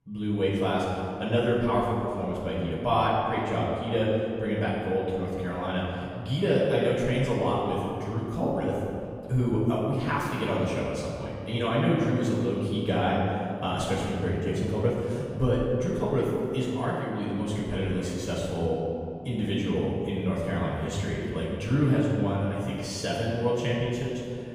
Blue weight class. Another powerful performance by Gita Bot. Great job, Gita! Bringing back gold to North Carolina. Gita, I know trains a lot with Drew Culbreth, who uh, we have to get on the show at some point. And you know, I know Drew is a low key guy. Uh, especially compared to Jason Culbreth, but Drew Culbreth is arguably the most competitively successful individual in North Carolina history. Like Drew has won, I think, seven world championships